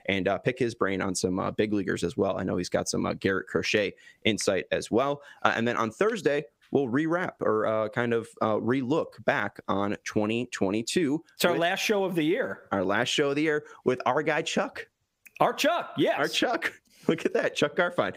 and uh, pick his brain on some uh, big leaguers as well. I know he's got some uh, Garrett Crochet insight as well. Uh, and then on Thursday, we'll rewrap or uh, kind of uh, relook back on 2022. It's our last show of the year. Our last show of the year with our guy, Chuck. Our Chuck, yes. our Chuck. Look at that, Chuck Garfine